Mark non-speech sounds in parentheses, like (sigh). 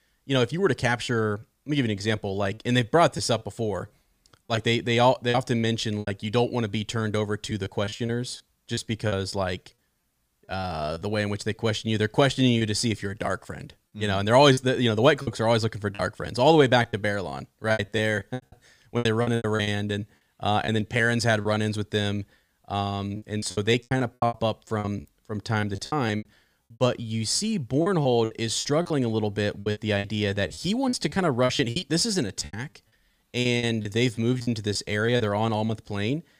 You know, if you were to capture, let me give you an example. Like, and they've brought this up before. Like they they all, they often mention like you don't want to be turned over to the questioners just because like uh, the way in which they question you they're questioning you to see if you're a dark friend mm-hmm. you know and they're always the, you know the white cloaks are always looking for dark friends all the way back to bear Lawn, right there (laughs) when they run into rand and uh, and then parents had run ins with them um, and so they kind of pop up from from time to time but you see bornhold is struggling a little bit with the idea that he wants to kind of rush in he this is an attack and they've moved into this area they're on almoth plain